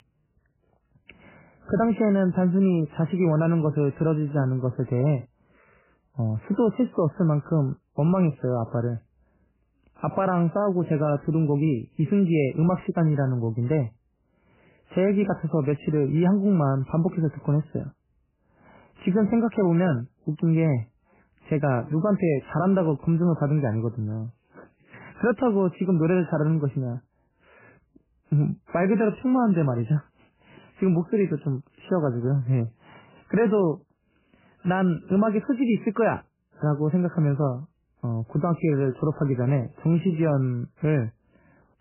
그 당시에는 단순히 자식이 원하는 것을 들어주지 않은 것에 대해 어, 수도 셀수 없을 만큼 원망했어요. 아빠를. 아빠랑 싸우고 제가 들은 곡이 이승기의 음악시간이라는 곡인데 제 얘기 같아서 며칠을 이한국만 반복해서 듣곤 했어요. 지금 생각해 보면 웃긴 게 제가 누구한테 잘한다고 검증을 받은 게 아니거든요. 그렇다고 지금 노래를 잘하는 것이냐? 음, 말 그대로 평범한데 말이죠. 지금 목소리도 좀 쉬어가지고요. 예. 그래도 난 음악에 소질이 있을 거야라고 생각하면서 어, 고등학교를 졸업하기 전에 정시 지원을